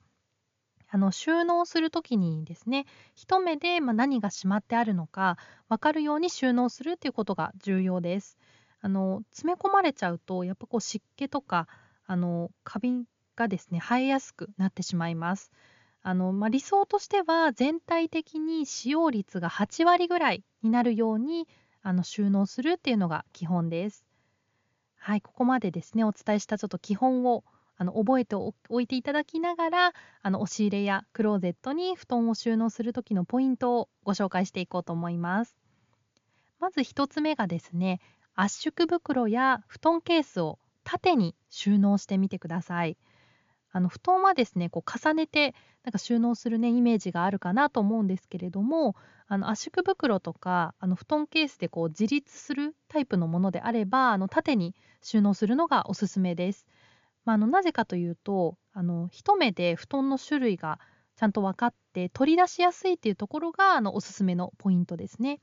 あの収納するときにですね。一目でまあ何が閉まってあるのか分かるように収納するっていうことが重要です。あの詰め込まれちゃうと、やっぱこう湿気とかあの花瓶がですね。生えやすくなってしまいます。あのまあ、理想としては全体的に使用率が8割ぐらいになるように、あの収納するっていうのが基本です。はい、ここまでですね。お伝えした。ちょっと基本を。あの覚えてお,お,おいていただきながらあの押し入れやクローゼットに布団を収納する時のポイントをご紹介していこうと思います。まず1つ目がですね圧縮袋や布団はですねこう重ねてなんか収納する、ね、イメージがあるかなと思うんですけれどもあの圧縮袋とかあの布団ケースでこう自立するタイプのものであればあの縦に収納するのがおすすめです。まあ、あのなぜかというとあの一目で布団の種類がちゃんと分かって取り出しやすいというところがあのおすすめのポイントですね